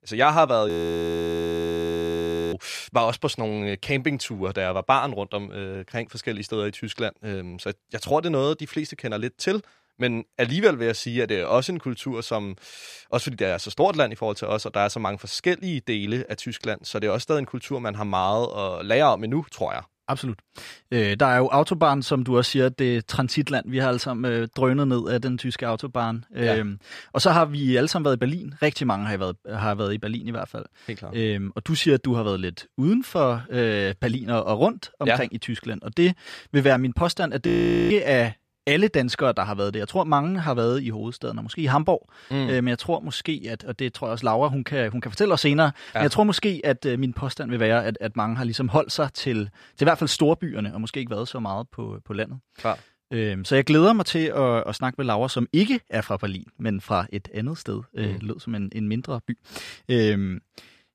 altså, jeg har været var også på sådan nogle campingture der jeg var barn rundt omkring øh, forskellige steder i Tyskland øh, så jeg tror det er noget de fleste kender lidt til men alligevel vil jeg sige, at det er også en kultur, som. Også fordi det er så stort land i forhold til os, og der er så mange forskellige dele af Tyskland. Så det er også stadig en kultur, man har meget at lære om endnu, tror jeg. Absolut. Øh, der er jo Autobahn, som du også siger, det er transitland. Vi har alle sammen øh, ned af den tyske Autobahn. Ja. Øhm, og så har vi alle sammen været i Berlin. Rigtig mange har været, har været i Berlin, i hvert fald. Helt klar. Øhm, og du siger, at du har været lidt uden for øh, Berlin og rundt omkring ja. i Tyskland. Og det vil være min påstand, at det ikke er alle danskere, der har været der. Jeg tror, mange har været i hovedstaden, og måske i Hamburg, mm. øh, men jeg tror måske, at, og det tror jeg også Laura, hun kan, hun kan fortælle os senere, ja. men jeg tror måske, at øh, min påstand vil være, at, at mange har ligesom holdt sig til, til i hvert fald storbyerne, og måske ikke været så meget på på landet. Ja. Øh, så jeg glæder mig til at, at snakke med Laura, som ikke er fra Berlin, men fra et andet sted, mm. øh, det lød som en, en mindre by. Øh,